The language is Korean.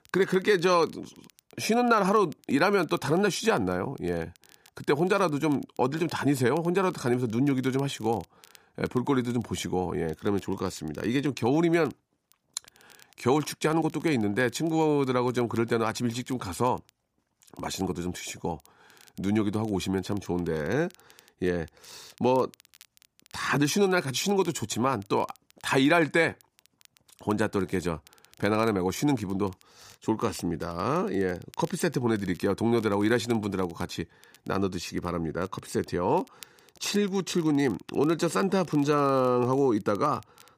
그래 그렇게 저 쉬는 날 하루 일하면 또 다른 날 쉬지 않나요 예 그때 혼자라도 좀 어딜 좀 다니세요 혼자라도 다니면서 눈요기도좀 하시고 예. 볼거리도 좀 보시고 예 그러면 좋을 것 같습니다 이게 좀 겨울이면 겨울 축제하는 것도 꽤 있는데 친구들하고 좀 그럴 때는 아침 일찍 좀 가서 맛있는 것도 좀 드시고 눈요기도 하고 오시면 참 좋은데 예뭐 다들 쉬는 날 같이 쉬는 것도 좋지만 또다 일할 때 혼자 또 이렇게 저 배낭 안에 메고 쉬는 기분도 좋을 것 같습니다. 예. 커피 세트 보내드릴게요. 동료들하고 일하시는 분들하고 같이 나눠드시기 바랍니다. 커피 세트요. 7979님, 오늘 저 산타 분장하고 있다가